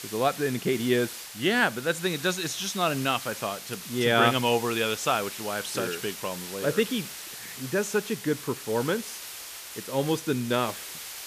a lot to indicate he is yeah but that's the thing it does it's just not enough i thought to, yeah. to bring him over to the other side which is why i have sure. such big problems later but i think he he does such a good performance it's almost enough